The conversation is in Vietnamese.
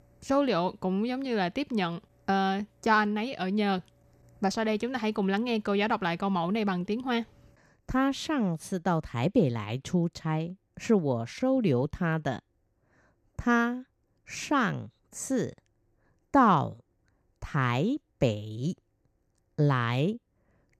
số liệu cũng giống như là tiếp nhận, uh, cho anh ấy ở nhờ. Và sau đây chúng ta hãy cùng lắng nghe cô giáo đọc lại câu mẫu này bằng tiếng Hoa. Ta sang si thái Taipei lai chu chai, si wo shou liu ta de. Ta sang si thái Taipei lai